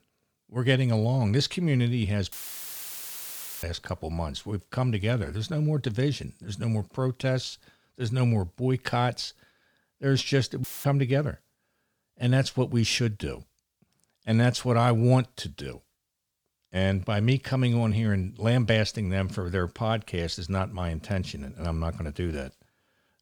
we're getting along. This community has last couple of months. We've come together. There's no more division. There's no more protests. There's no more boycotts. There's just, come together. And that's what we should do. And that's what I want to do. And by me coming on here and lambasting them for their podcast is not my intention. And I'm not going to do that.